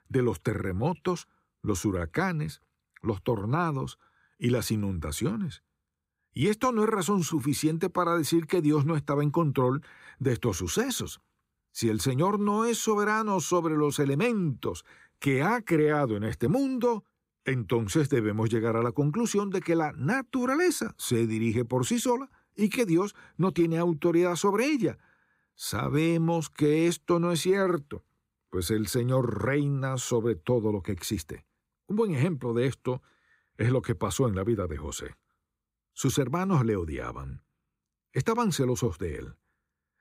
de los terremotos, los huracanes, los tornados y las inundaciones. Y esto no es razón suficiente para decir que Dios no estaba en control de estos sucesos. Si el Señor no es soberano sobre los elementos que ha creado en este mundo, entonces debemos llegar a la conclusión de que la naturaleza se dirige por sí sola y que Dios no tiene autoridad sobre ella. Sabemos que esto no es cierto, pues el Señor reina sobre todo lo que existe. Un buen ejemplo de esto es lo que pasó en la vida de José. Sus hermanos le odiaban, estaban celosos de él,